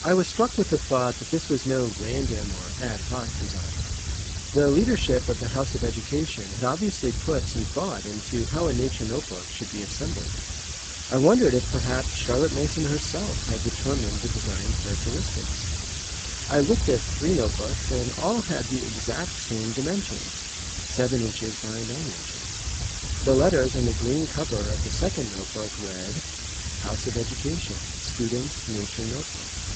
I was struck with the thought that this was no random or ad hoc design. The leadership of the House of Education had obviously put some thought into how a nature notebook should be assembled. I wondered if perhaps Charlotte Mason herself had determined the design characteristics. I looked at three notebooks, and all had the exact same dimensions 7 inches by 9 inches. The letters on the green cover of the second notebook read House of Education, Students' Nature Notebook,